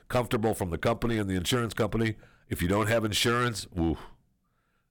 comfortable from the company and the insurance company if you don't have insurance woo,